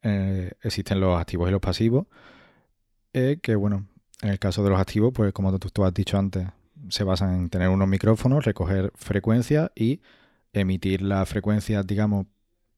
eh, existen los activos y los pasivos. Eh, que bueno. En el caso de los activos, pues como tú, tú has dicho antes, se basan en tener unos micrófonos, recoger frecuencias y emitir las frecuencias, digamos,